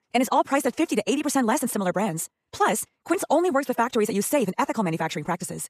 And it's all priced at 50 to 80% less than similar brands. Plus, Quince only works with factories that use safe and ethical manufacturing practices.